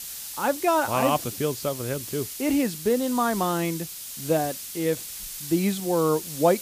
I've got off the field stuff with him, too. It has been in my mind that if these were